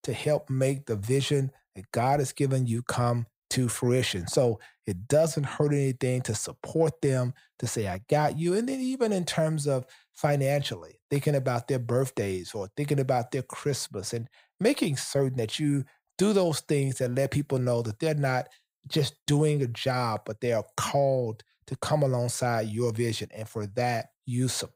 to help make the vision that God has given you come to fruition. So, it doesn't hurt anything to support them to say, I got you. And then, even in terms of financially, thinking about their birthdays or thinking about their Christmas and making certain that you do those things that let people know that they're not just doing a job but they are called to come alongside your vision and for that you